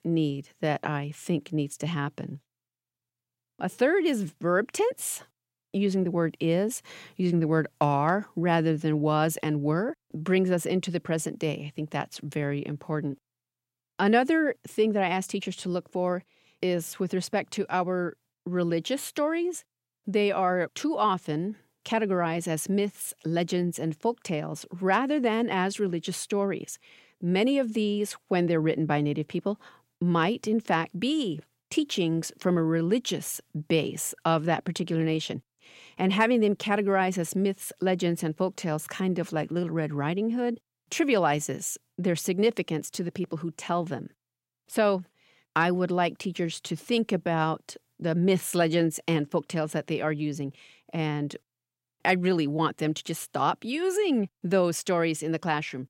need that I think needs to happen. A third is verb tense, using the word is, using the word are rather than was and were, brings us into the present day. I think that's very important. Another thing that I ask teachers to look for is with respect to our religious stories, they are too often categorized as myths, legends and folk tales rather than as religious stories. Many of these when they're written by native people might in fact be Teachings from a religious base of that particular nation. And having them categorized as myths, legends, and folktales, kind of like Little Red Riding Hood, trivializes their significance to the people who tell them. So I would like teachers to think about the myths, legends, and folktales that they are using. And I really want them to just stop using those stories in the classroom.